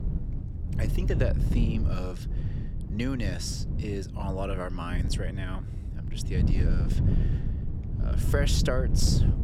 I think that that theme of newness is on a lot of our minds right now. I'm just the idea of. Uh, fresh starts